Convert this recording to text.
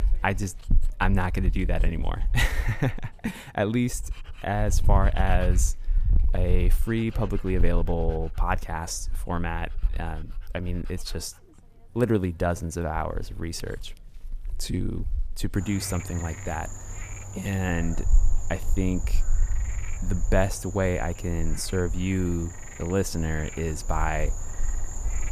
i just i'm not going to do that anymore at least as far as a free publicly available podcast format um, i mean it's just literally dozens of hours of research to to produce something like that and i think the best way i can serve you the listener is by